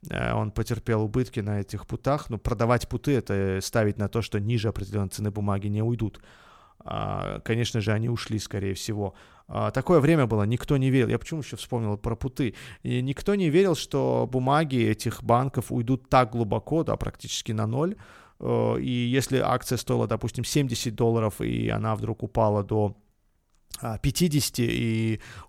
он потерпел убытки на этих путах. Но продавать путы это ставить на то, что ниже определенной цены бумаги не уйдут. Конечно же, они ушли, скорее всего. Такое время было, никто не верил. Я почему еще вспомнил про путы? И никто не верил, что бумаги этих банков уйдут так глубоко, да, практически на ноль. И если акция стоила, допустим, 70 долларов и она вдруг упала до. 50, и